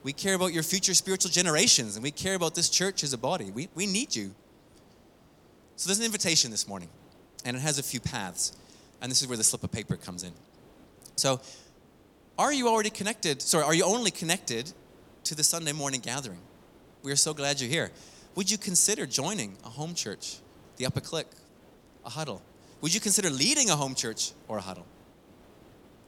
we care about your future spiritual generations and we care about this church as a body we, we need you so there's an invitation this morning and it has a few paths and this is where the slip of paper comes in so are you already connected? Sorry, are you only connected to the Sunday morning gathering? We're so glad you're here. Would you consider joining a home church, the upper click, a huddle? Would you consider leading a home church or a huddle?